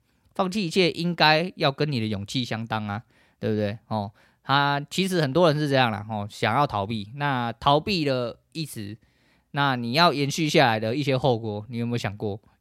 ？放弃一切应该要跟你的勇气相当啊，对不对？哦，他、啊、其实很多人是这样啦，哦，想要逃避。那逃避的意思，那你要延续下来的一些后果，你有没有想过